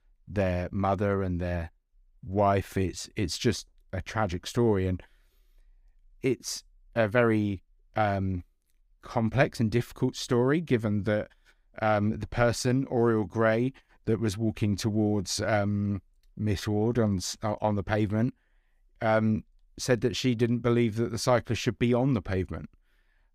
their mother and their wife it's it's just a tragic story, and it's a very um, complex and difficult story. Given that um, the person, Oriel Gray, that was walking towards um, Miss Ward on on the pavement, um, said that she didn't believe that the cyclist should be on the pavement,